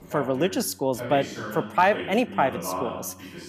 for religious schools, but for priv- any private schools,